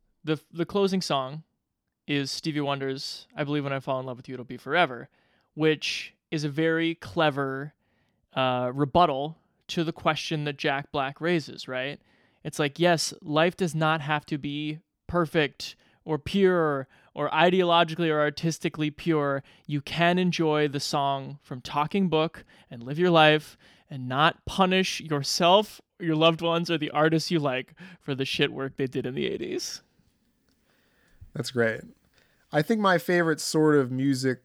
the The closing song is Stevie Wonder's. I believe when I fall in love with you, it'll be forever, which is a very clever uh, rebuttal. To the question that Jack Black raises, right? It's like, yes, life does not have to be perfect or pure or, or ideologically or artistically pure. You can enjoy the song from Talking Book and live your life and not punish yourself, or your loved ones, or the artists you like for the shit work they did in the 80s. That's great. I think my favorite sort of music